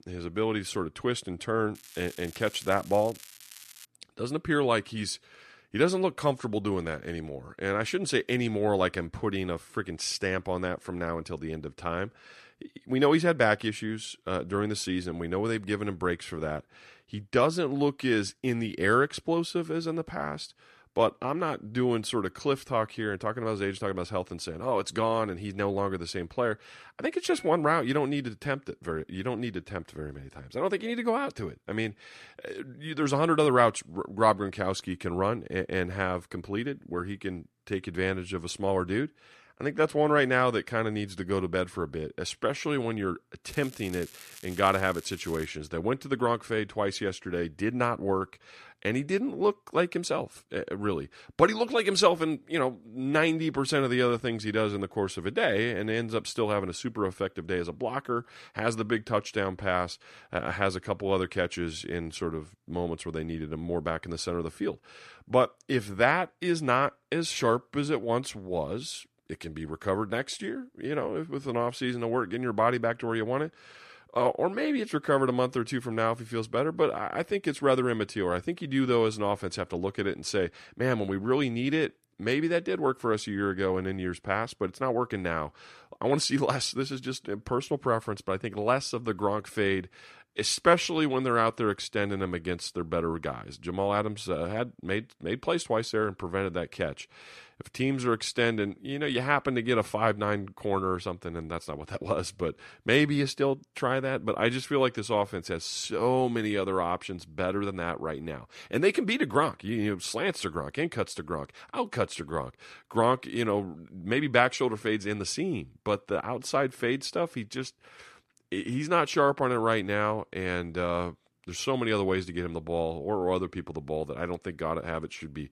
his ability to sort of twist and turn and, and catch that ball. Doesn't appear like he's, he doesn't look comfortable doing that anymore. And I shouldn't say anymore like I'm putting a freaking stamp on that from now until the end of time. We know he's had back issues uh, during the season, we know they've given him breaks for that. He doesn't look as in the air explosive as in the past but I'm not doing sort of cliff talk here and talking about his age talking about his health and saying oh it's gone and he's no longer the same player. I think it's just one route you don't need to attempt it very you don't need to tempt very many times. I don't think you need to go out to it. I mean there's 100 other routes Rob Gronkowski can run and have completed where he can take advantage of a smaller dude. I think that's one right now that kind of needs to go to bed for a bit, especially when you're attempting it in gotta have it situations that went to the Gronk fade twice yesterday did not work and he didn't look like himself really but he looked like himself in you know 90% of the other things he does in the course of a day and ends up still having a super effective day as a blocker has the big touchdown pass uh, has a couple other catches in sort of moments where they needed him more back in the center of the field but if that is not as sharp as it once was it can be recovered next year you know if, with an offseason of work getting your body back to where you want it uh, or maybe it's recovered a month or two from now if he feels better, but I, I think it's rather immature. I think you do, though, as an offense, have to look at it and say, man, when we really need it, maybe that did work for us a year ago and in years past, but it's not working now. I want to see less. This is just a personal preference, but I think less of the Gronk fade especially when they're out there extending them against their better guys. Jamal Adams uh, had made made plays twice there and prevented that catch. If teams are extending, you know, you happen to get a 5-9 corner or something, and that's not what that was, but maybe you still try that. But I just feel like this offense has so many other options better than that right now. And they can beat a Gronk. You know, slants to Gronk, and cuts to Gronk, out-cuts to Gronk. Gronk, you know, maybe back shoulder fades in the seam, but the outside fade stuff, he just he's not sharp on it right now and uh, there's so many other ways to get him the ball or other people the ball that I don't think got have it should be